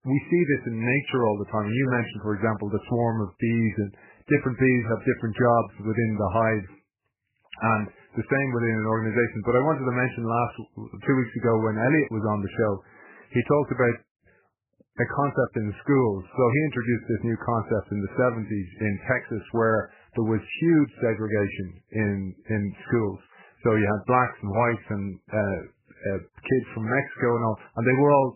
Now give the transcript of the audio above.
we see this in nature all the time. And you mentioned, for example, the swarm of bees, and different bees have different jobs within the hive, and the same within an organization. But I wanted to mention last two weeks ago when Elliot was on the show, he talked about. A concept in schools. So he introduced this new concept in the seventies in Texas, where there was huge segregation in in schools. So you had blacks and whites and uh, uh, kids from Mexico and all, and they were all